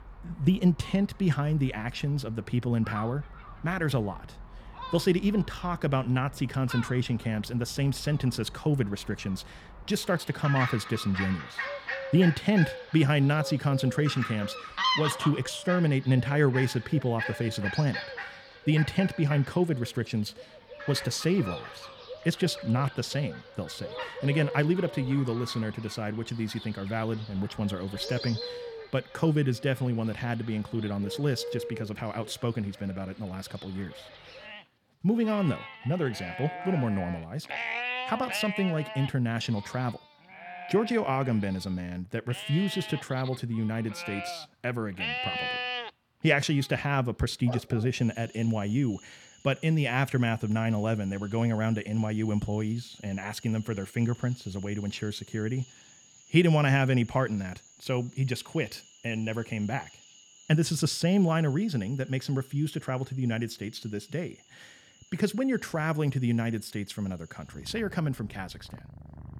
the intent behind the actions of the people in power matters a lot. They'll say to even talk about Nazi concentration camps in the same sentence as COVID restrictions just starts to come off as disingenuous. The intent behind Nazi concentration camps was to exterminate an entire race of people off the face of the planet. The intent behind COVID restrictions was to save lives. It's just not the same, they'll say. And again, I leave it up to you, the listener, to decide which of these you think are valid and which ones are overstepping but covid is definitely one that had to be included on this list just because of how outspoken he's been about it in the last couple of years. Moving on though, another example, a little more normalized. How about something like international travel? Giorgio Agamben is a man that refuses to travel to the United States ever again, probably. He actually used to have a prestigious position at NYU, but in the aftermath of 9/11, they were going around to NYU employees and asking them for their fingerprints as a way to ensure security. He didn't want to have any part in that, so he just quit and never came back. And this is the same line of reasoning that makes him refuse to travel to the United States to this day. Because when you're traveling to the United States from another country, say you're coming from Kazakhstan,